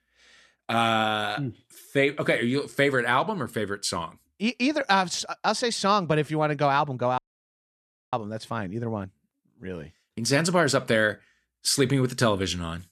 Uh mm. They, okay, your favorite album or favorite song? E- either uh, I'll say song, but if you want to go album, go album, that's fine. Either one. Really. In mean, Zanzibar is up there sleeping with the television on.